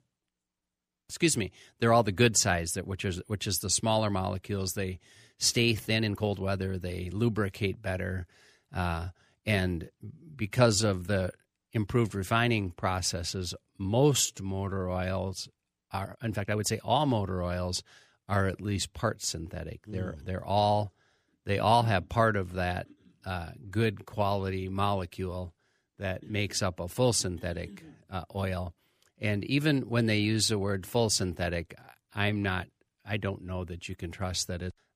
excuse me they're all the good size that, which, is, which is the smaller molecules they stay thin in cold weather they lubricate better uh, and because of the improved refining processes most motor oils are in fact i would say all motor oils are at least part synthetic they're, they're all they all have part of that uh, good quality molecule that makes up a full synthetic uh, oil and even when they use the word "full synthetic," I'm not—I don't know that you can trust that it's